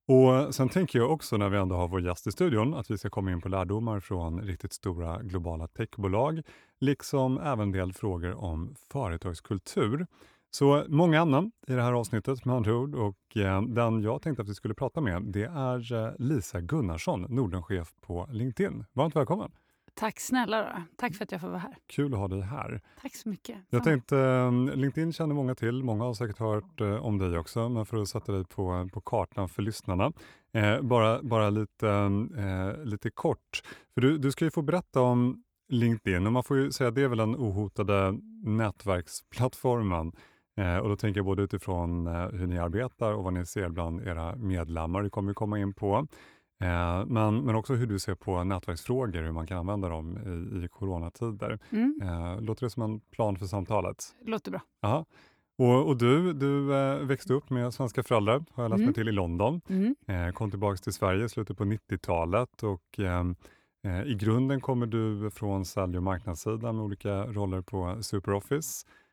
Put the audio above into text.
Och sen tänker jag också när vi ändå har vår gäst i studion att vi ska komma in på lärdomar från riktigt stora globala techbolag, liksom även del frågor om företagskultur. Så många annan i det här avsnittet med andra ord. Den jag tänkte att vi skulle prata med det är Lisa Gunnarsson, Nordenchef på LinkedIn. Varmt välkommen! Tack snälla. Då. Tack för att jag får vara här. Kul att ha dig här. Tack så mycket. Jag tänkte, eh, Linkedin känner många till, många har säkert hört eh, om dig också, men för att sätta dig på, på kartan för lyssnarna, eh, bara, bara lite, eh, lite kort. För du, du ska ju få berätta om Linkedin, och man får ju säga att det är väl den ohotade nätverksplattformen. Eh, och då tänker jag både utifrån eh, hur ni arbetar och vad ni ser bland era medlemmar. Det kommer vi komma in på. Men, men också hur du ser på nätverksfrågor, hur man kan använda dem i, i coronatider. Mm. Låter det som en plan för samtalet? låter bra. Och, och du, du växte upp med svenska föräldrar, har läst mig till mm. i London. Mm. Kom tillbaka till Sverige i slutet på 90-talet. Och I grunden kommer du från sälj och marknadssidan, med olika roller på SuperOffice.